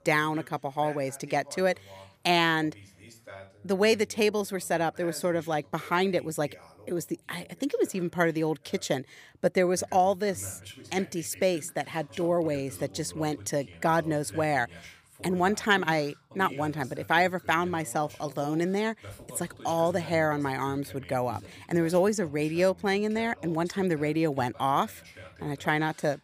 down a couple hallways to get to it. And the way the tables were set up, there was sort of like behind it was like, it was the, I, I think it was even part of the old kitchen, but there was all this empty space that had doorways that just went to God knows where. And one time I, not one time, but if I ever found myself alone in there, it's like all the hair on my arms would go up. And there was always a radio playing in there. And one time the radio went off. And I try not to